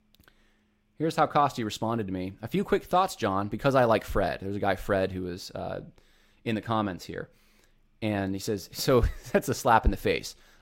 Here's how Costi responded to me. A few quick thoughts, John, because I like Fred. There's a guy, Fred, who is was uh, in the comments here. And he says, So that's a slap in the face.